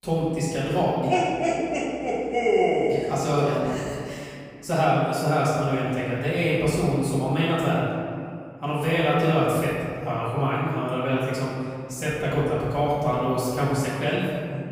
tomtiska drag. Alltså, ja. så, här, så här ska man nog ändå tänka. Det är en person som har menat väl. Han har velat göra ett fett arrangemang. Han har velat liksom sätta Gotland på kartan mm. och kanske sig själv